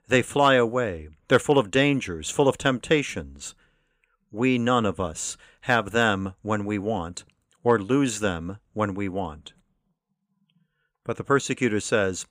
they fly away, they're full of dangers, full of temptations. We none of us have them when we want, or lose them when we want. But the persecutor says,